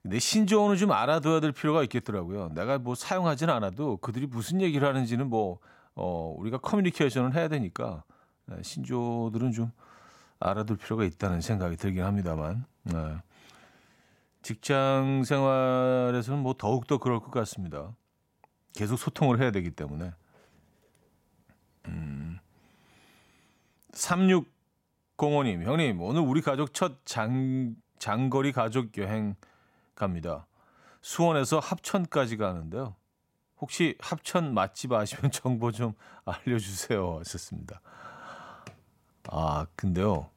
근데 신조어는 좀 알아둬야 될 필요가 있겠더라고요. 내가 뭐 사용하진 않아도 그들이 무슨 얘기를 하는지는 뭐어 우리가 커뮤니케이션을 해야 되니까 신조들은 좀 알아둘 필요가 있다는 생각이 들긴 합니다만. 직장 생활에서는 뭐 더욱더 그럴 것 같습니다. 계속 소통을 해야 되기 때문에. 음. 3605님, 형님, 오늘 우리 가족 첫 장, 장거리 가족 여행 갑니다. 수원에서 합천까지 가는데요. 혹시 합천 맛집 아시면 정보 좀 알려주세요. 하셨습니다. 아, 근데요.